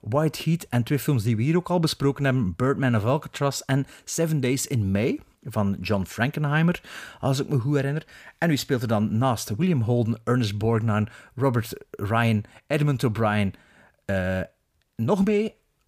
White Heat. En twee films die we hier ook al besproken hebben. Birdman of Alcatraz. En Seven Days in May van John Frankenheimer, als ik me goed herinner. En wie speelde dan naast William Holden, Ernest Borgnine... Robert Ryan, Edmund O'Brien uh, nog mee?